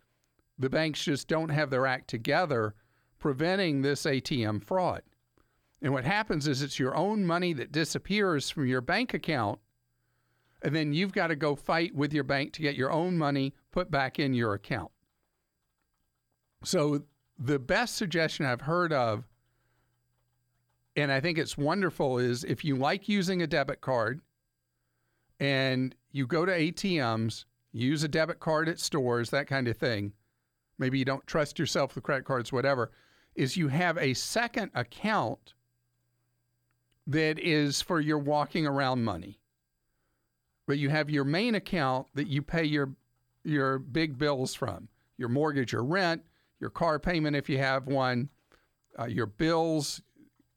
the banks just don't have their act together preventing this ATM fraud. And what happens is it's your own money that disappears from your bank account. And then you've got to go fight with your bank to get your own money put back in your account. So, the best suggestion I've heard of, and I think it's wonderful, is if you like using a debit card and you go to ATMs, use a debit card at stores, that kind of thing, maybe you don't trust yourself with credit cards, whatever, is you have a second account. That is for your walking around money, but you have your main account that you pay your your big bills from your mortgage, your rent, your car payment if you have one, uh, your bills,